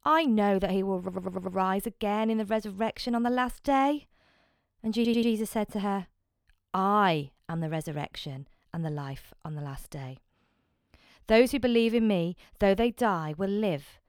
I know that he will rise again in the resurrection on the last day. And Jesus said to her, I am the resurrection and the life on the last day. Those who believe in me, though they die, will live,